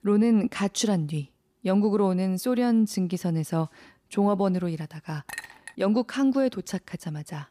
로는 가출한 뒤 영국으로 오는 소련 증기선에서 종업원으로 일하다가 영국 항구에 도착하자마자